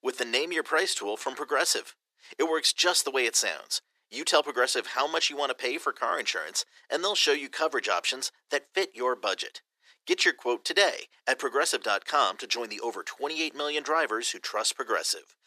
with the Name Your Price tool from Progressive. It works just the way it sounds. You tell Progressive how much you want to pay for car insurance, and they'll show you coverage options that fit your budget. Get your quote today at progressive.com to join the over 28 million drivers who trust Progressive.